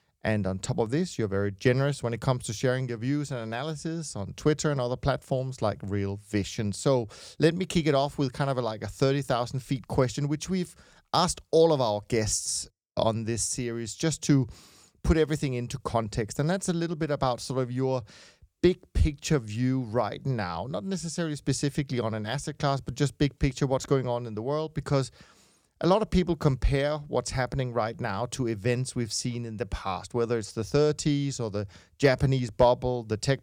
And on top of this, you're very generous when it comes to sharing your views and analysis on Twitter and other platforms like Real Vision. So, let me kick it off with kind of a, like a 30,000 feet question, which we've asked all of our guests. On this series, just to put everything into context. And that's a little bit about sort of your big picture view right now, not necessarily specifically on an asset class, but just big picture what's going on in the world. Because a lot of people compare what's happening right now to events we've seen in the past, whether it's the 30s or the Japanese bubble, the tech